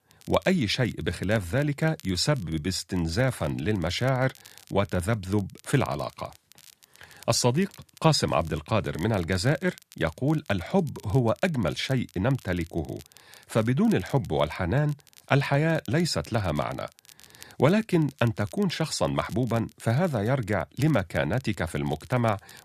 واي شيء بخلاف ذلك يسبب استنزافا للمشاعر وتذبذب في العلاقه الصديق قاسم عبد القادر من الجزائر يقول الحب هو اجمل شيء نمتلكه فبدون الحب والحنان الحياه ليست لها معنى ولكن أن تكون شخصا محبوبا فهذا يرجع لمكانتك في المجتمع